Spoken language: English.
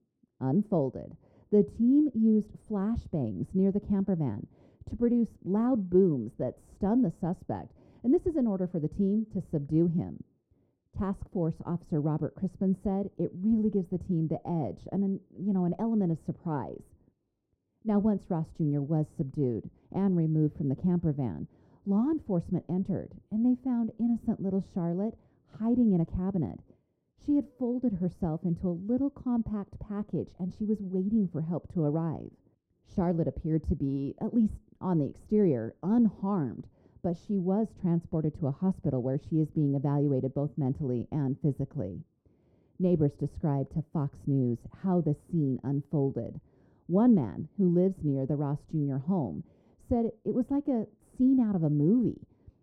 unfolded. The team used flashbangs near the camper van to produce loud booms that stun the suspect, and this is in order for the team to subdue him. Task Force Officer Robert Crispin said, "It really gives the team the edge, and you know, an element of surprise." Now, once Ross Jr. was subdued and removed from the camper van, law enforcement entered and they found innocent little Charlotte hiding in a cabinet. She had folded herself into a little compact package and she was waiting for help to arrive. Charlotte appeared to be, at least on the exterior, unharmed, but she was transported to a hospital where she is being evaluated both mentally and physically. Neighbors described to Fox News how the scene unfolded. One man who lives near the Ross Jr. home said it was like a scene out of a movie